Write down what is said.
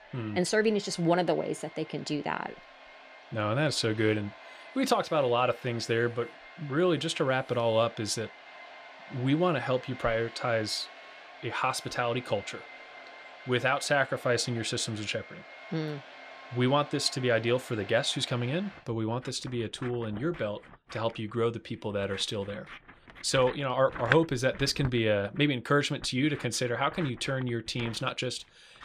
and serving is just one of the ways that they can do that no, and that's so good, and we talked about a lot of things there, but really, just to wrap it all up is that we want to help you prioritize a hospitality culture without sacrificing your systems of shepherding. Mm. We want this to be ideal for the guest who's coming in, but we want this to be a tool in your belt to help you grow the people that are still there so you know our our hope is that this can be a maybe encouragement to you to consider how can you turn your teams not just.